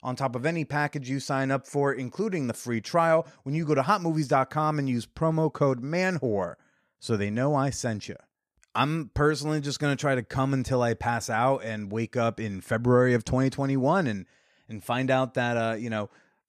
on top of any package you sign up for including the free trial when you go to hotmovies.com and use promo code manhor so they know i sent you i'm personally just going to try to come until i pass out and wake up in february of 2021 and, and find out that uh, you know